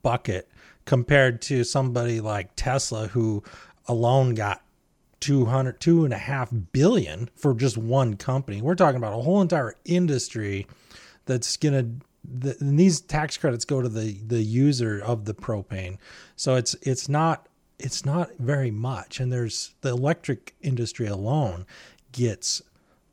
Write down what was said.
bucket compared to somebody like tesla who alone got 200 2.5 billion for just one company we're talking about a whole entire industry that's going to the, these tax credits go to the, the user of the propane. So it's, it's not it's not very much. and there's the electric industry alone gets